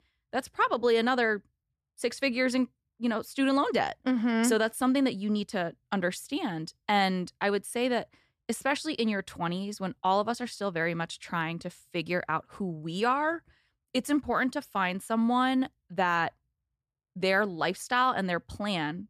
that's probably another six figures in, you know, student loan debt. Mm-hmm. So that's something that you need to understand. And I would say that especially in your 20s when all of us are still very much trying to figure out who we are, it's important to find someone that their lifestyle and their plan